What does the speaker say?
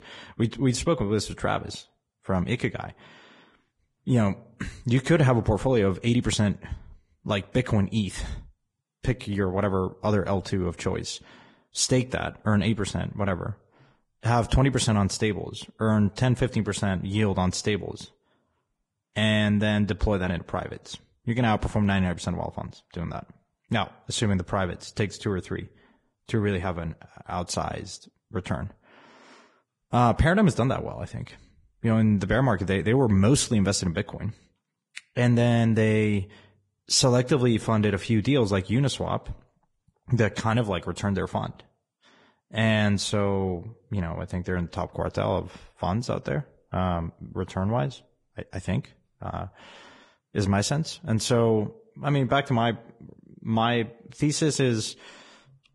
We, we spoke with this with Travis from Ikigai. You know, you could have a portfolio of 80% like Bitcoin ETH. Pick your whatever other L2 of choice. Stake that, earn 8%, whatever. Have 20% on stables. Earn 10, 15% yield on stables. And then deploy that into privates. You're going to outperform 99% of all funds doing that. Now, assuming the privates takes two or three. To really have an outsized return, uh, Paradigm has done that well. I think, you know, in the bear market, they they were mostly invested in Bitcoin, and then they selectively funded a few deals like Uniswap that kind of like returned their fund, and so you know I think they're in the top quartile of funds out there, um, return wise. I, I think uh, is my sense, and so I mean, back to my my thesis is